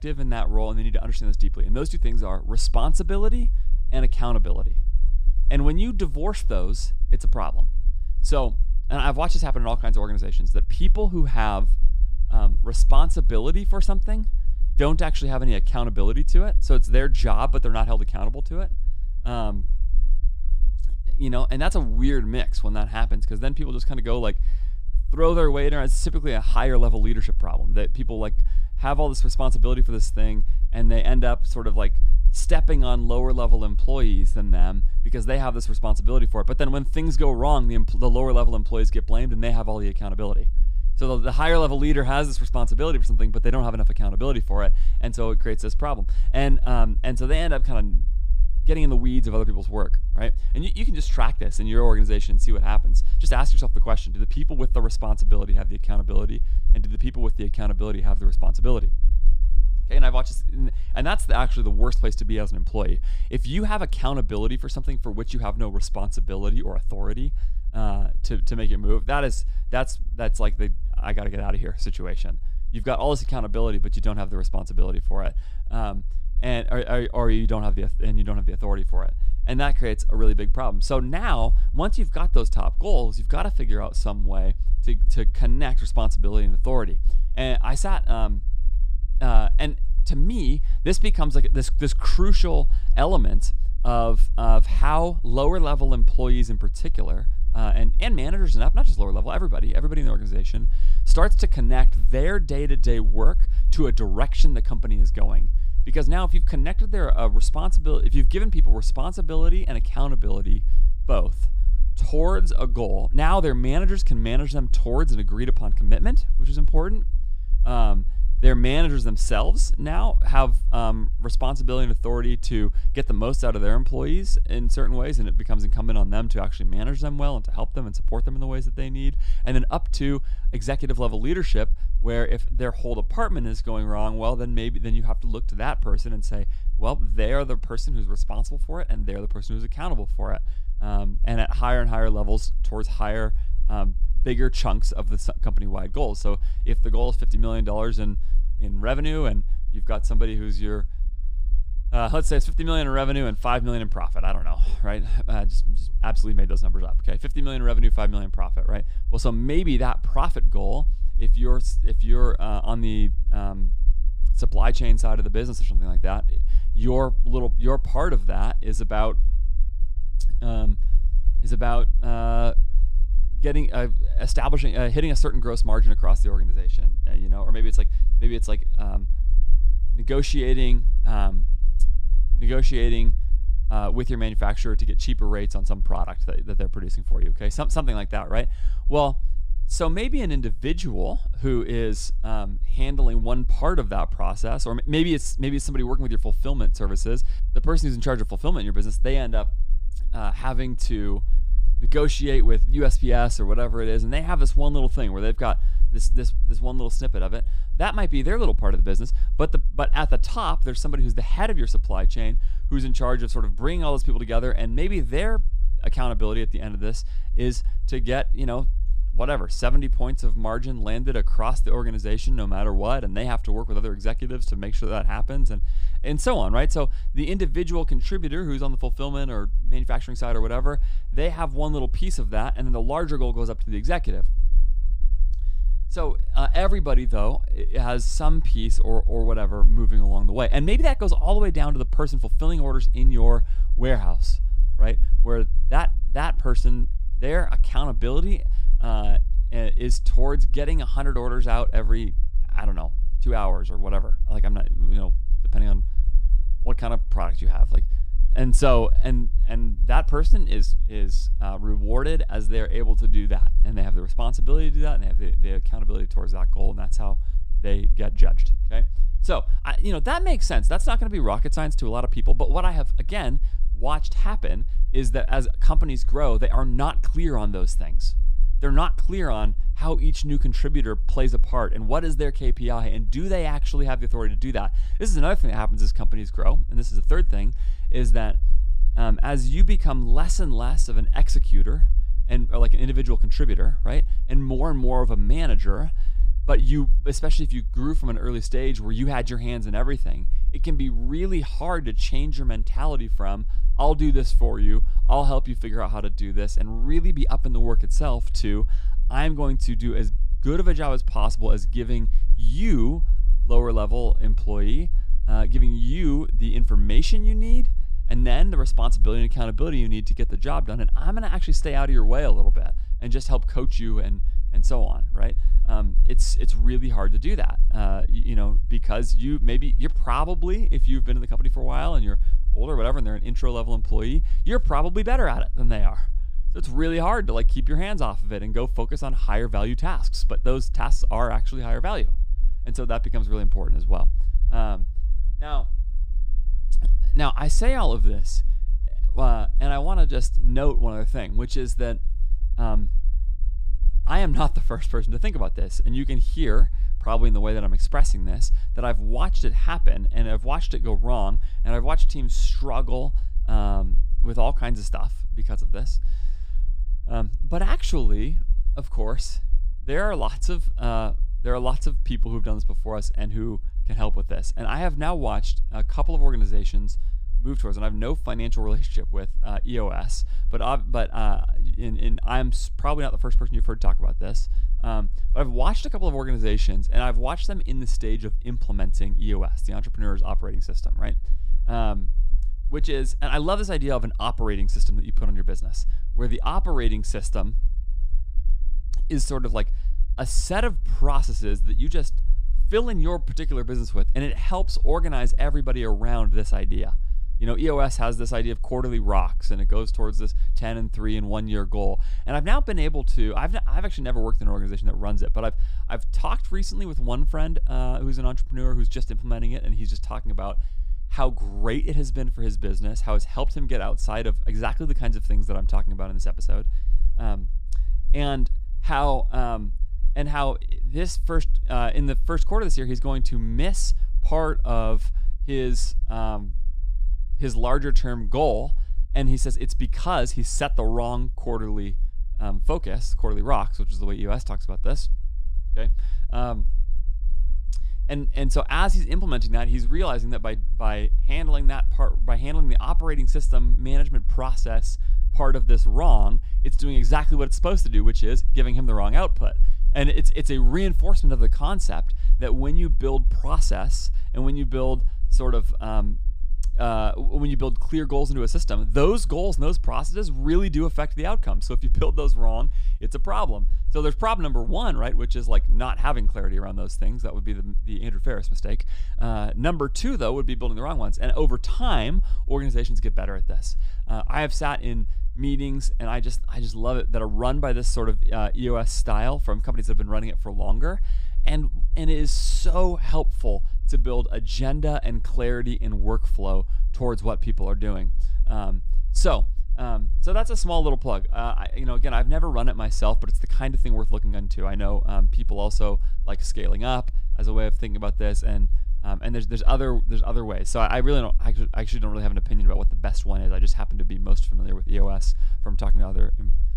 in that role, and they need to understand this deeply. And those two things are responsibility and accountability. And when you divorce those, it's a problem. So and i've watched this happen in all kinds of organizations that people who have um, responsibility for something don't actually have any accountability to it so it's their job but they're not held accountable to it um, you know and that's a weird mix when that happens because then people just kind of go like throw their weight in around. it's typically a higher level leadership problem that people like have all this responsibility for this thing and they end up sort of like Stepping on lower level employees than them because they have this responsibility for it. But then when things go wrong, the, empl- the lower level employees get blamed and they have all the accountability. So the, the higher level leader has this responsibility for something, but they don't have enough accountability for it. And so it creates this problem. And, um, and so they end up kind of getting in the weeds of other people's work, right? And you, you can just track this in your organization and see what happens. Just ask yourself the question do the people with the responsibility have the accountability? And do the people with the accountability have the responsibility? Okay, and I've watched this, and that's the, actually the worst place to be as an employee. If you have accountability for something for which you have no responsibility or authority uh, to to make it move, that is that's that's like the I got to get out of here situation. You've got all this accountability, but you don't have the responsibility for it, um, and or, or, or you don't have the and you don't have the authority for it, and that creates a really big problem. So now, once you've got those top goals, you've got to figure out some way to to connect responsibility and authority. And I sat. Um, uh, and to me, this becomes like this this crucial element of of how lower level employees, in particular, uh, and and managers and up, not just lower level, everybody, everybody in the organization, starts to connect their day to day work to a direction the company is going. Because now, if you've connected their uh, responsibility, if you've given people responsibility and accountability both towards a goal, now their managers can manage them towards an agreed upon commitment, which is important. Um, their managers themselves now have um, responsibility and authority to get the most out of their employees in certain ways and it becomes incumbent on them to actually manage them well and to help them and support them in the ways that they need and then up to executive level leadership where if their whole department is going wrong well then maybe then you have to look to that person and say well they're the person who's responsible for it and they're the person who's accountable for it um, and at higher and higher levels towards higher um, bigger chunks of the company-wide goals. So, if the goal is fifty million dollars in in revenue, and you've got somebody who's your, uh, let's say it's fifty million in revenue and five million in profit. I don't know, right? I uh, just, just absolutely made those numbers up. Okay, fifty million in revenue, five million profit, right? Well, so maybe that profit goal, if you're if you're uh, on the um, supply chain side of the business or something like that, your little your part of that is about um, is about uh, Getting uh, establishing uh, hitting a certain gross margin across the organization, you know, or maybe it's like maybe it's like um, negotiating um, negotiating uh, with your manufacturer to get cheaper rates on some product that, that they're producing for you, okay, some, something like that, right? Well, so maybe an individual who is um, handling one part of that process, or maybe it's maybe it's somebody working with your fulfillment services, the person who's in charge of fulfillment in your business, they end up uh, having to negotiate with usps or whatever it is and they have this one little thing where they've got this this this one little snippet of it that might be their little part of the business but the but at the top there's somebody who's the head of your supply chain who's in charge of sort of bringing all those people together and maybe their accountability at the end of this is to get you know Whatever seventy points of margin landed across the organization, no matter what, and they have to work with other executives to make sure that, that happens, and and so on, right? So the individual contributor who's on the fulfillment or manufacturing side or whatever, they have one little piece of that, and then the larger goal goes up to the executive. So uh, everybody though it has some piece or or whatever moving along the way, and maybe that goes all the way down to the person fulfilling orders in your warehouse, right? Where that that person their accountability. Uh, is towards getting 100 orders out every I don't know 2 hours or whatever like i'm not you know depending on what kind of product you have like and so and and that person is is uh rewarded as they're able to do that and they have the responsibility to do that and they have the, the accountability towards that goal and that's how they get judged okay so I, you know that makes sense that's not going to be rocket science to a lot of people but what i have again watched happen is that as companies grow they are not clear on those things they're not clear on how each new contributor plays a part and what is their KPI and do they actually have the authority to do that. This is another thing that happens as companies grow. And this is the third thing is that um, as you become less and less of an executor and like an individual contributor, right? And more and more of a manager, but you, especially if you grew from an early stage where you had your hands in everything, it can be really hard to change your mentality from, i'll do this for you i'll help you figure out how to do this and really be up in the work itself too i'm going to do as good of a job as possible as giving you lower level employee uh, giving you the information you need and then the responsibility and accountability you need to get the job done and i'm going to actually stay out of your way a little bit and just help coach you and and so on right um, it's it's really hard to do that uh, you, you know because you maybe you're probably if you've been in the company for a while and you're or whatever and they're an intro level employee you're probably better at it than they are so it's really hard to like keep your hands off of it and go focus on higher value tasks but those tasks are actually higher value and so that becomes really important as well um, now now i say all of this uh, and i want to just note one other thing which is that um, i am not the first person to think about this and you can hear probably in the way that i'm expressing this that i've watched it happen and i've watched it go wrong and i've watched teams struggle um, with all kinds of stuff because of this um, but actually of course there are lots of uh, there are lots of people who have done this before us and who can help with this and i have now watched a couple of organizations Move towards, and I have no financial relationship with uh, EOS, but, I've, but uh, in, in I'm probably not the first person you've heard talk about this. Um, but I've watched a couple of organizations and I've watched them in the stage of implementing EOS, the entrepreneur's operating system, right? Um, which is, and I love this idea of an operating system that you put on your business, where the operating system is sort of like a set of processes that you just fill in your particular business with and it helps organize everybody around this idea. You know, EOS has this idea of quarterly rocks, and it goes towards this ten and three and one year goal. And I've now been able to i have actually never worked in an organization that runs it, but I've—I've I've talked recently with one friend uh, who's an entrepreneur who's just implementing it, and he's just talking about how great it has been for his business, how it's helped him get outside of exactly the kinds of things that I'm talking about in this episode, um, and how—and um, how this first uh, in the first quarter of this year he's going to miss part of his. Um, his larger term goal. And he says it's because he set the wrong quarterly um, focus, quarterly rocks, which is the way us talks about this. Okay. Um, and, and so as he's implementing that, he's realizing that by, by handling that part, by handling the operating system management process, part of this wrong, it's doing exactly what it's supposed to do, which is giving him the wrong output. And it's, it's a reinforcement of the concept that when you build process and when you build sort of, um, uh, when you build clear goals into a system, those goals and those processes really do affect the outcome. So if you build those wrong, it's a problem. So there's problem number one, right, which is like not having clarity around those things. That would be the, the Andrew Ferris mistake. Uh, number two, though, would be building the wrong ones. And over time, organizations get better at this. Uh, I have sat in meetings, and I just, I just love it that are run by this sort of uh, EOS style from companies that have been running it for longer. And, and it is so helpful to build agenda and clarity and workflow towards what people are doing. Um, so um, so that's a small little plug. Uh, I, you know, again, I've never run it myself, but it's the kind of thing worth looking into. I know um, people also like scaling up as a way of thinking about this, and um, and there's there's other there's other ways. So I, I really don't I actually don't really have an opinion about what the best one is. I just happen to be most familiar with EOS from talking to other imp-